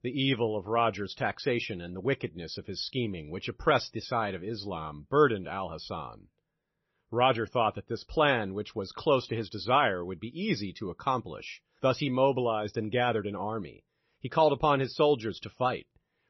The evil of Roger's taxation and the wickedness of his scheming, which oppressed the side of Islam, burdened Al Hassan. Roger thought that this plan, which was close to his desire, would be easy to accomplish. Thus, he mobilized and gathered an army. He called upon his soldiers to fight.